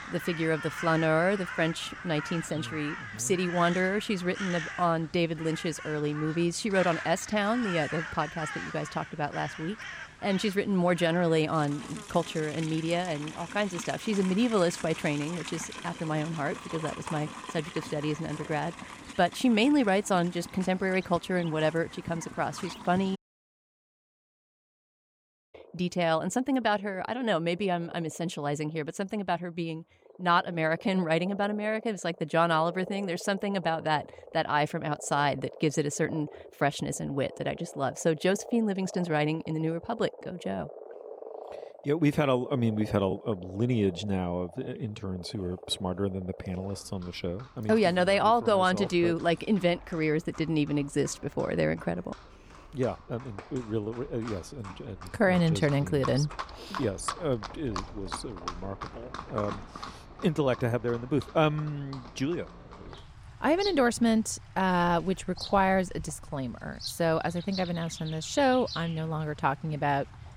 the figure of the flaneur, the French 19th century mm-hmm. city wanderer. She's written on David Lynch's early movies. She wrote on S Town, the, uh, the podcast that you guys talked about last week. And she's written more generally on culture and media and all kinds of stuff. She's a medievalist by training, which is after my own heart because that was my subject of study as an undergrad. But she mainly writes on just contemporary culture and whatever she comes across. She's funny. detail and something about her. I don't know, maybe I'm I'm essentializing here, but something about her being not american writing about america it's like the john oliver thing there's something about that that eye from outside that gives it a certain freshness and wit that i just love so josephine livingston's writing in the new republic go joe yeah we've had a i mean we've had a, a lineage now of interns who are smarter than the panelists on the show i mean oh yeah no they, they all go on all, to do but... like invent careers that didn't even exist before they're incredible yeah, I mean, really, uh, yes. And current and uh, intern Josephine included. Is, yes, uh, it was a remarkable um, intellect I have there in the booth. Um, Julia, what do you have? I have an endorsement uh, which requires a disclaimer. So, as I think I've announced on this show, I'm no longer talking about